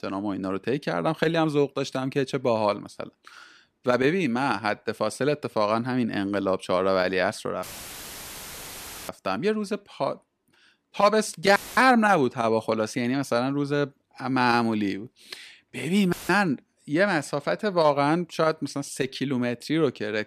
نام و اینا رو طی کردم خیلی ذوق داشتم که چه باحال مثلا و ببین من حد فاصل اتفاقا همین انقلاب چهار ولی اصر رو رفتم یه روز پا... پابست گرم نبود هوا خلاصی یعنی مثلا روز معمولی بود ببین من یه مسافت واقعا شاید مثلا سه کیلومتری رو که